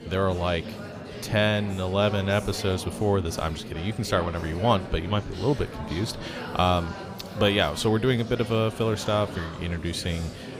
There are like. 10 11 episodes before this. I'm just kidding, you can start whenever you want, but you might be a little bit confused. Um, but yeah, so we're doing a bit of a filler stuff, you're introducing